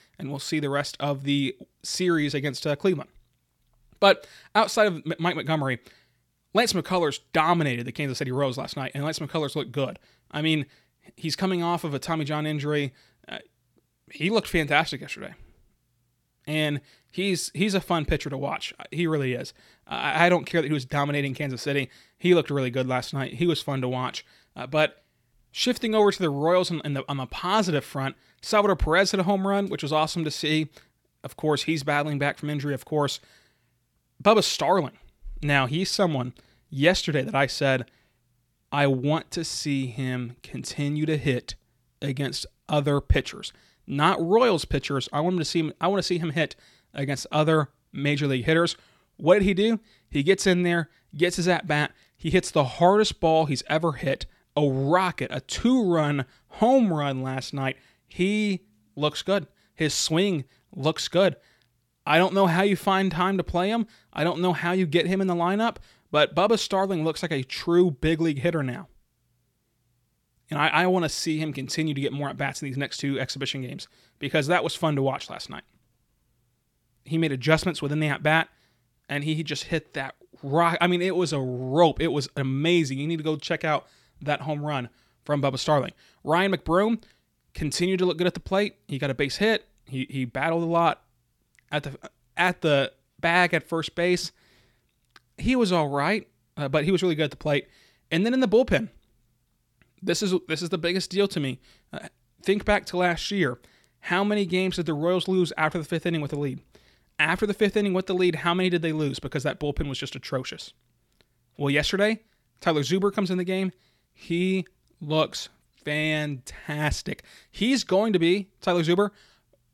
and we'll see the rest of the series against uh, Cleveland. But outside of Mike Montgomery, Lance McCullers dominated the Kansas City Rose last night and Lance McCullers looked good. I mean, he's coming off of a Tommy John injury. Uh, he looked fantastic yesterday. And He's he's a fun pitcher to watch. He really is. I, I don't care that he was dominating Kansas City. He looked really good last night. He was fun to watch. Uh, but shifting over to the Royals and on, on, the, on the positive front, Salvador Perez had a home run, which was awesome to see. Of course, he's battling back from injury. Of course, Bubba Starling. Now he's someone yesterday that I said I want to see him continue to hit against other pitchers, not Royals pitchers. I want him to see him, I want to see him hit. Against other major league hitters. What did he do? He gets in there, gets his at bat. He hits the hardest ball he's ever hit a rocket, a two run home run last night. He looks good. His swing looks good. I don't know how you find time to play him, I don't know how you get him in the lineup, but Bubba Starling looks like a true big league hitter now. And I, I want to see him continue to get more at bats in these next two exhibition games because that was fun to watch last night. He made adjustments within the at bat, and he, he just hit that rock. I mean, it was a rope. It was amazing. You need to go check out that home run from Bubba Starling. Ryan McBroom continued to look good at the plate. He got a base hit. He he battled a lot at the at the bag at first base. He was all right, uh, but he was really good at the plate. And then in the bullpen, this is this is the biggest deal to me. Uh, think back to last year. How many games did the Royals lose after the fifth inning with the lead? After the fifth inning with the lead, how many did they lose? Because that bullpen was just atrocious. Well, yesterday, Tyler Zuber comes in the game. He looks fantastic. He's going to be, Tyler Zuber,